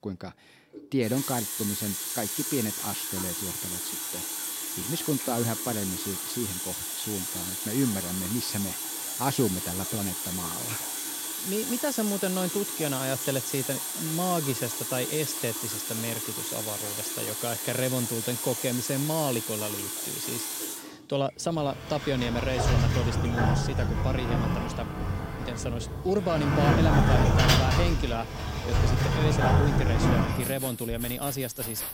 kuinka tiedon karttumisen kaikki pienet askeleet johtavat sitten ihmiskuntaa yhä paremmin siihen suuntaan, että me ymmärrämme, missä me asumme tällä planeettamaalla mitä sä muuten noin tutkijana ajattelet siitä maagisesta tai esteettisestä merkitysavaruudesta, joka ehkä revontulten kokemiseen maalikolla liittyy? Siis tuolla samalla Tapioniemen reissulla mä todistin muun muassa sitä, kun pari hieman tämmöistä, miten sanois urbaanimpaa elämänvaihetta elävää henkilöä, jotka sitten öisellä uintireissulla näki revontuli ja meni asiasta siis